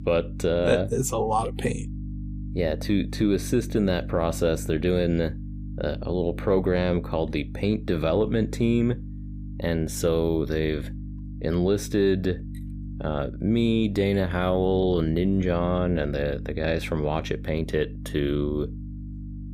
But, uh, it's a lot of paint, yeah. To, to assist in that process, they're doing a, a little program called the paint development team, and so they've enlisted. Uh, me, Dana Howell, Ninjon, and the, the guys from Watch It Paint It to,